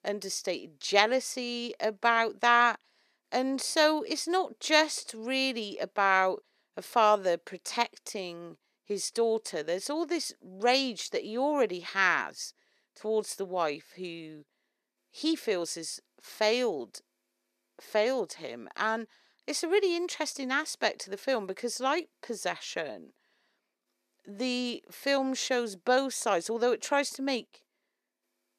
understated jealousy about that and so it's not just really about a father protecting his daughter there's all this rage that he already has towards the wife who he feels has failed failed him and it's a really interesting aspect to the film because like possession the film shows both sides although it tries to make